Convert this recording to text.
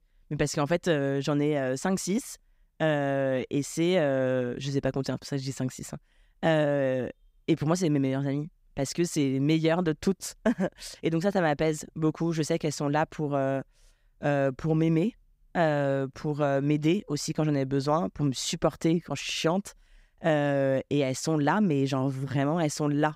Mais parce qu'en fait, euh, j'en ai euh, 5-6. Euh, et c'est... Euh, je ne sais pas combien, c'est pour ça que je dis 5-6. Hein. Euh, et pour moi, c'est mes meilleures amies. Parce que c'est les meilleures de toutes. et donc ça, ça m'apaise beaucoup. Je sais qu'elles sont là pour, euh, pour m'aimer. Euh, pour euh, m'aider aussi quand j'en ai besoin, pour me supporter quand je chante. Euh, et elles sont là, mais genre vraiment, elles sont là.